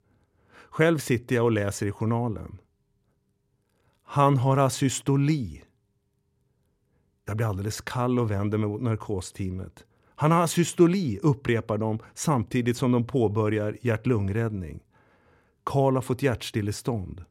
Själv sitter jag och läser i journalen. Han har asystoli. Jag blir alldeles kall och vänder mig mot narkosteamet. Han har asystoli, upprepar de samtidigt som de påbörjar hjärt-lungräddning. Karl har fått hjärtstillestånd.